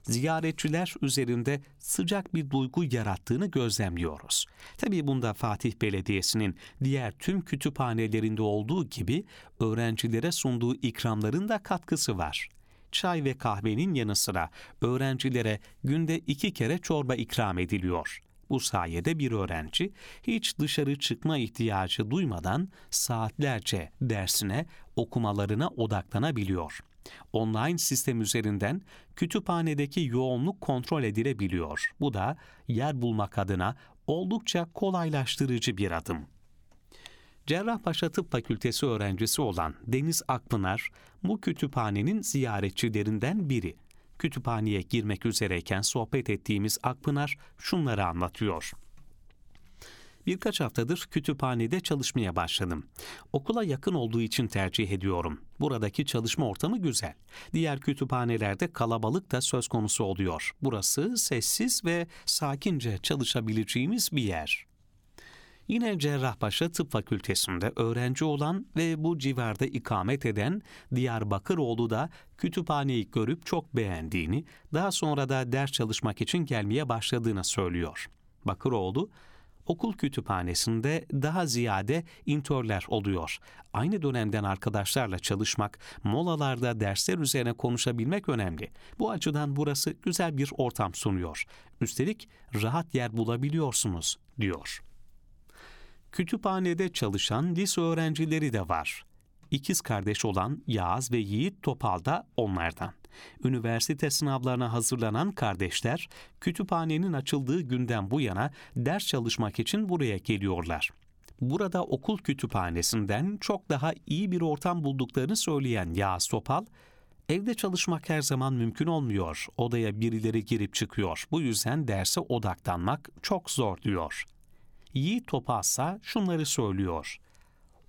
ziyaretçiler üzerinde sıcak bir duygu yarattığını gözlemliyoruz. Tabii bunda Fatih Belediyesi'nin diğer tüm kütüphanelerinde olduğu gibi öğrencilere sunduğu ikramların da katkısı var. Çay ve kahvenin yanı sıra öğrencilere günde iki kere çorba ikram ediliyor. Bu sayede bir öğrenci hiç dışarı çıkma ihtiyacı duymadan saatlerce dersine, okumalarına odaklanabiliyor. Online sistem üzerinden kütüphanedeki yoğunluk kontrol edilebiliyor. Bu da yer bulmak adına oldukça kolaylaştırıcı bir adım. Cerrahpaşa Tıp Fakültesi öğrencisi olan Deniz Akpınar, bu kütüphanenin ziyaretçilerinden biri. Kütüphaneye girmek üzereyken sohbet ettiğimiz Akpınar şunları anlatıyor: Birkaç haftadır kütüphanede çalışmaya başladım. Okula yakın olduğu için tercih ediyorum. Buradaki çalışma ortamı güzel. Diğer kütüphanelerde kalabalık da söz konusu oluyor. Burası sessiz ve sakince çalışabileceğimiz bir yer. Yine Cerrahpaşa Tıp Fakültesinde öğrenci olan ve bu civarda ikamet eden Diyar Bakıroğlu da kütüphaneyi görüp çok beğendiğini, daha sonra da ders çalışmak için gelmeye başladığını söylüyor. Bakıroğlu, okul kütüphanesinde daha ziyade intörler oluyor. Aynı dönemden arkadaşlarla çalışmak, molalarda dersler üzerine konuşabilmek önemli. Bu açıdan burası güzel bir ortam sunuyor. Üstelik rahat yer bulabiliyorsunuz." diyor. Kütüphanede çalışan lise öğrencileri de var. İkiz kardeş olan Yağız ve Yiğit Topal da onlardan. Üniversite sınavlarına hazırlanan kardeşler, kütüphanenin açıldığı günden bu yana ders çalışmak için buraya geliyorlar. Burada okul kütüphanesinden çok daha iyi bir ortam bulduklarını söyleyen Yağız Topal, evde çalışmak her zaman mümkün olmuyor. Odaya birileri girip çıkıyor. Bu yüzden derse odaklanmak çok zor diyor iyi topalsa şunları söylüyor